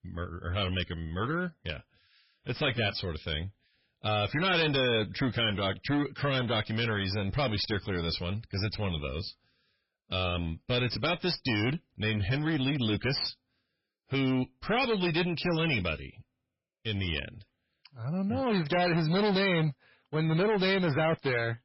or how to make a murder yeah it's like that sort of thing uh, if you're not into true crime, doc- true crime documentaries then probably steer clear of this one because it's one of those um, but it's about this dude named henry lee lucas who probably didn't kill anybody in the end. I don't know. He's got his middle name. When the middle name is out there,